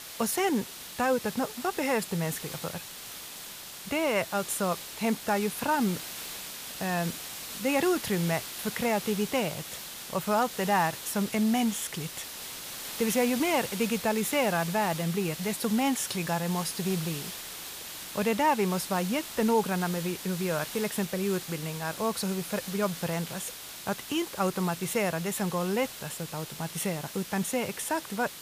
Och sen ta ut att vad behövs det mänskliga för? Det är alltså, hämtar ju fram, eh, det ger utrymme för kreativitet och för allt det där som är mänskligt. Det vill säga ju mer digitaliserad världen blir, desto mänskligare måste vi bli. Och det är där vi måste vara jättenoggranna med hur vi gör, till exempel i utbildningar och också hur vi för, jobb förändras. Att inte automatisera det som går lättast att automatisera, utan se exakt vad